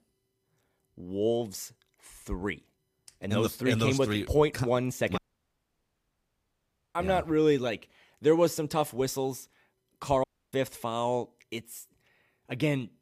Wolves three, and in those the, three those came three, with point 0.1 seconds I'm yeah. not really like there was some tough whistles. Carl's fifth foul. It's again,